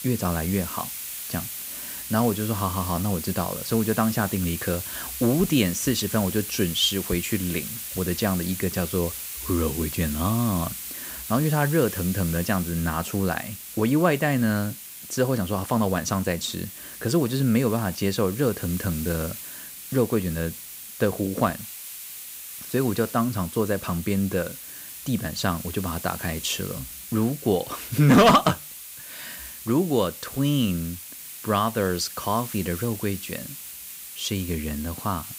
越早来越好。这样，然后我就说：好好好，那我知道了。所以我就当下订了一颗，五点四十分我就准时回去领我的这样的一个叫做热慰券啊。然后因为它热腾腾的这样子拿出来，我一外带呢。”之后想说啊，放到晚上再吃，可是我就是没有办法接受热腾腾的肉桂卷的的呼唤，所以我就当场坐在旁边的地板上，我就把它打开吃了。如果 如果 Twin Brothers Coffee 的肉桂卷是一个人的话